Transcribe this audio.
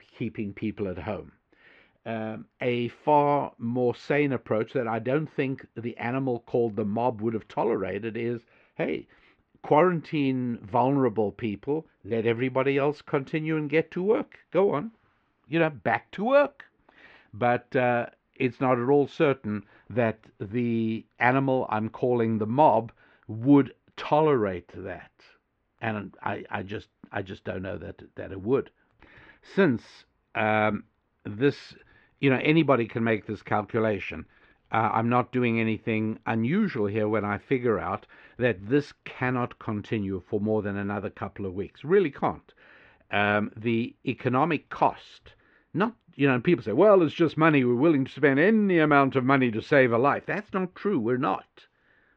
keeping people at home. Um, a far more sane approach that I don't think the animal called the mob would have tolerated is hey, quarantine vulnerable people let everybody else continue and get to work go on you know back to work but uh it's not at all certain that the animal i'm calling the mob would tolerate that and i i just i just don't know that that it would since um this you know anybody can make this calculation uh, I'm not doing anything unusual here when I figure out that this cannot continue for more than another couple of weeks. Really can't. Um, the economic cost, not you know. People say, "Well, it's just money. We're willing to spend any amount of money to save a life." That's not true. We're not.